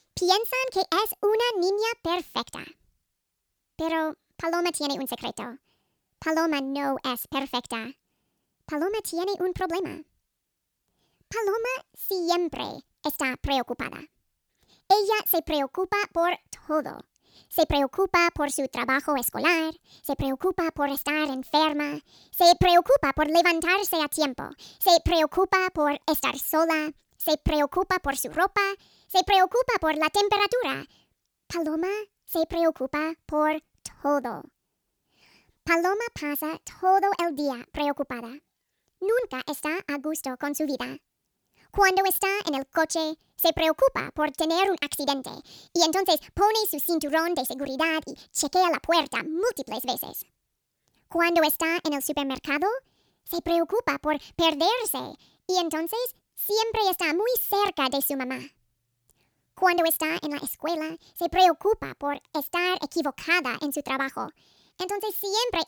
piensan que es una niña perfecta. Pero Paloma tiene un secreto. Paloma no es perfecta. Paloma tiene un problema. Paloma siempre está preocupada. Ella se preocupa por todo. Se preocupa por su trabajo escolar. Se preocupa por estar enferma. Se preocupa por levantarse a tiempo. Se preocupa por estar sola. Se preocupa por su ropa. Se preocupa por la temperatura. Paloma se preocupa por todo. Paloma pasa todo el día preocupada. Nunca está a gusto con su vida. Cuando está en el coche, se preocupa por tener un accidente y entonces pone su cinturón de seguridad y chequea la puerta múltiples veces. Cuando está en el supermercado, se preocupa por perderse y entonces siempre está muy cerca de su mamá. Cuando está en la escuela, se preocupa por estar equivocada en su trabajo, entonces siempre